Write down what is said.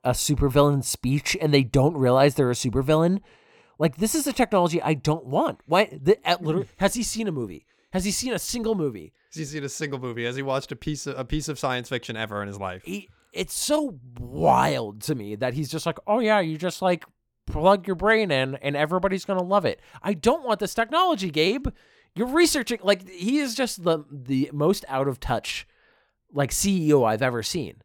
a supervillain speech and they don't realize they're a supervillain? Like this is a technology I don't want. What? has he seen a movie? Has he seen a single movie? Has he seen a single movie? Has he watched a piece of a piece of science fiction ever in his life? He, it's so wild to me that he's just like, oh yeah, you just like plug your brain in and everybody's gonna love it. I don't want this technology, Gabe. You're researching like he is just the the most out of touch like CEO I've ever seen.